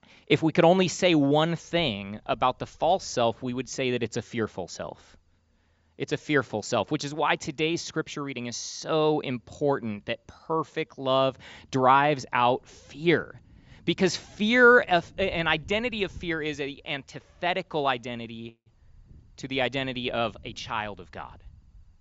If we could only say one thing about the false self, we would say that it's a fearful self. It's a fearful self, which is why today's scripture reading is so important that perfect love drives out fear. Because fear, an identity of fear, is an antithetical identity to the identity of a child of God.